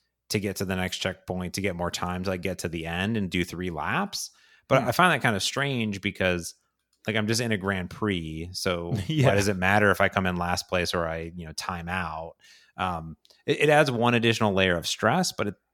to get to the next checkpoint to get more time to like get to the end and do three laps but mm. i find that kind of strange because like i'm just in a grand prix so yeah why does it matter if i come in last place or i you know time out um it, it adds one additional layer of stress but it